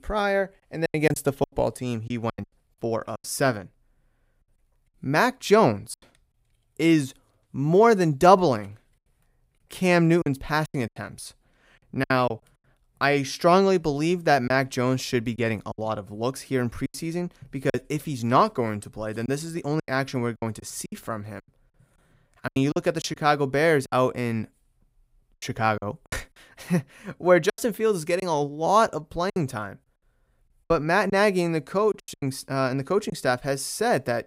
prior, and then against the football team, he went four of seven. Mac Jones is more than doubling Cam Newton's passing attempts. Now, I strongly believe that Mac Jones should be getting a lot of looks here in preseason because if he's not going to play, then this is the only action we're going to see from him. I mean you look at the Chicago Bears out in Chicago where Justin Fields is getting a lot of playing time but Matt Nagy and the coaching uh, and the coaching staff has said that